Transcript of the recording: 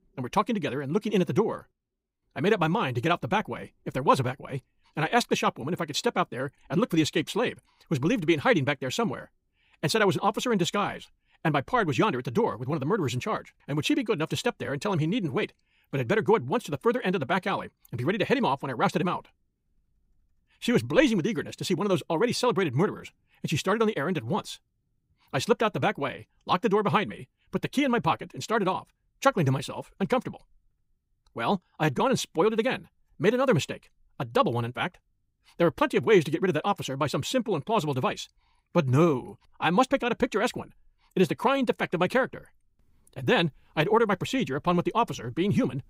and were talking together and looking in at the door. I made up my mind to get out the back way, if there was a back way, and I asked the shopwoman if I could step out there and look for the escaped slave, who was believed to be in hiding back there somewhere. And said I was an officer in disguise, and my pard was yonder at the door with one of the murderers in charge. And would she be good enough to step there and tell him he needn't wait, but had better go at once to the further end of the back alley and be ready to head him off when I rousted him out? She was blazing with eagerness to see one of those already celebrated murderers, and she started on the errand at once. I slipped out the back way, locked the door behind me, put the key in my pocket, and started off. Chuckling to myself, uncomfortable. Well, I had gone and spoiled it again, made another mistake, a double one, in fact. There are plenty of ways to get rid of that officer by some simple and plausible device, but no, I must pick out a picturesque one. It is the crying defect of my character. And then I had ordered my procedure upon what the officer, being human,